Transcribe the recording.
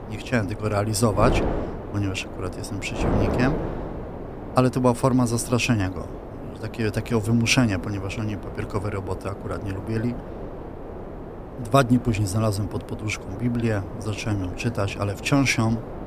nie chciałem tego realizować, ponieważ akurat jestem przeciwnikiem, ale to była forma zastraszenia go, takiego wymuszenia, ponieważ oni papierkowe roboty akurat nie lubieli. Dwa dni później znalazłem pod poduszką Biblię, zacząłem ją czytać, ale wciąż ją